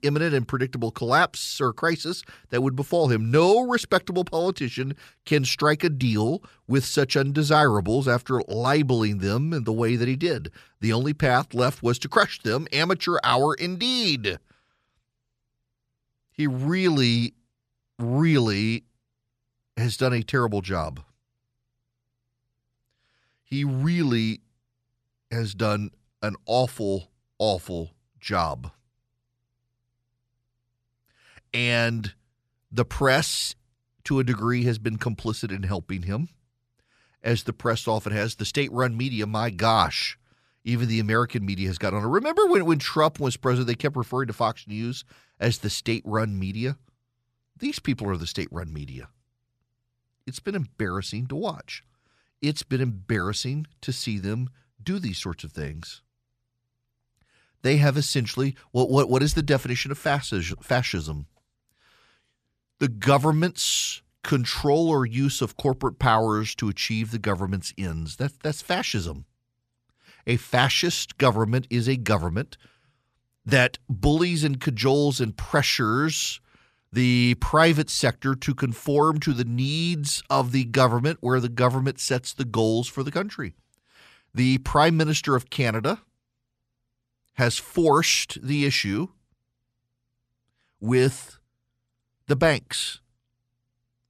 imminent and predictable collapse or crisis that would befall him. No respectable politician can strike a deal with such undesirables after libeling them in the way that he did. The only path left was to crush them. Amateur hour indeed. He really, really has done a terrible job. He really has done an awful job. Awful job. And the press, to a degree, has been complicit in helping him, as the press often has. The state run media, my gosh, even the American media has got on it. Remember when, when Trump was president, they kept referring to Fox News as the state run media? These people are the state run media. It's been embarrassing to watch. It's been embarrassing to see them do these sorts of things. They have essentially. What is the definition of fascism? The government's control or use of corporate powers to achieve the government's ends. That's fascism. A fascist government is a government that bullies and cajoles and pressures the private sector to conform to the needs of the government where the government sets the goals for the country. The Prime Minister of Canada has forced the issue with the banks